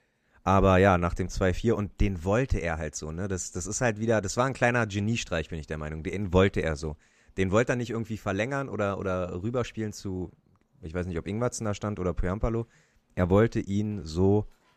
Aber ja, nach dem 2-4 und den wollte er halt so, ne. Das, das, ist halt wieder, das war ein kleiner Geniestreich, bin ich der Meinung. Den wollte er so. Den wollte er nicht irgendwie verlängern oder, oder rüberspielen zu, ich weiß nicht, ob Ingwerzen da stand oder Pyampalo. Er wollte ihn so